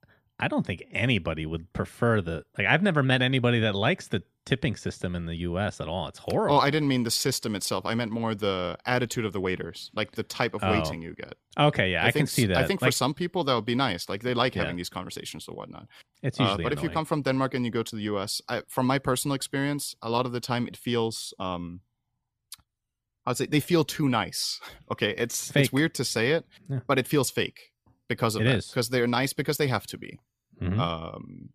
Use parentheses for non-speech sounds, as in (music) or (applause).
I don't think anybody would prefer the like I've never met anybody that likes the tipping system in the US at all. It's horrible. Oh, well, I didn't mean the system itself. I meant more the attitude of the waiters, like the type of oh. waiting you get. Okay, yeah, I, I think, can see that. I think like, for some people that would be nice. Like they like yeah. having these conversations or whatnot. It's usually uh, But annoying. if you come from Denmark and you go to the US, I, from my personal experience, a lot of the time it feels um I'd say they feel too nice. (laughs) okay. It's fake. it's weird to say it, yeah. but it feels fake. Because of this because they're nice, because they have to be, mm-hmm. um,